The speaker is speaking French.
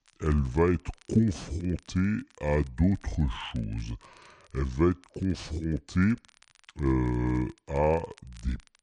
elle va être confrontée à d'autres choses. Elle va être confrontée euh, à des